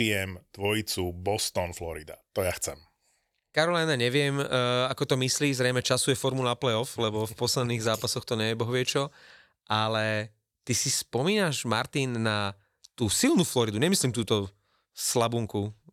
dvojicu Boston-Florida. To ja chcem. Carolina, neviem, ako to myslí, zrejme času je play playoff, lebo v posledných zápasoch to neje bohviečo. ale ty si spomínaš, Martin, na tú silnú Floridu, nemyslím túto slabunku